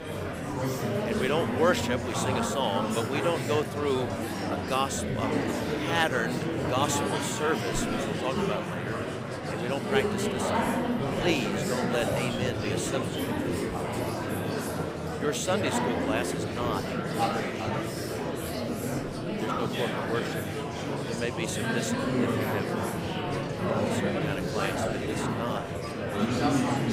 And we don't worship, we sing a song, but we don't go through a, gosp- a, a patterned gospel service, which we'll talk about later, and we don't practice discipline. Please don't let amen be a substitute for you for church. Your Sunday school class is not a church. There's no corporate worship. There may be some discipline if you have a, a certain kind of class, but it's not a church.